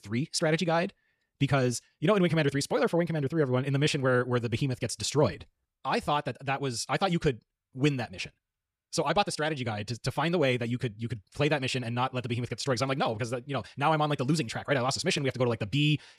3 strategy guide because you know in Wing Commander 3, spoiler for Wing Commander 3 everyone, in the mission where where the Behemoth gets destroyed, I thought that that was I thought you could win that mission. So I bought the strategy guide to to find the way that you could you could play that mission and not let the behemoth get destroyed. because I'm like, no, because the, you know, now I'm on like the losing track, right? I lost this mission. We have to go to like the B,